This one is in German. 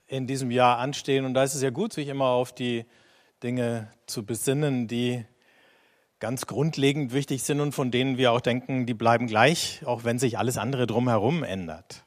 in diesem Jahr anstehen. Und da ist es ja gut, sich immer auf die Dinge zu besinnen, die ganz grundlegend wichtig sind und von denen wir auch denken, die bleiben gleich, auch wenn sich alles andere drumherum ändert.